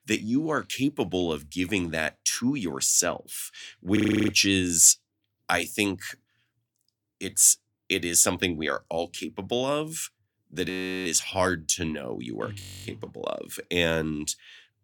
that you are capable of giving that to yourself which is i think it's it is something we are all capable of that is hard to know you are mm-hmm. capable of and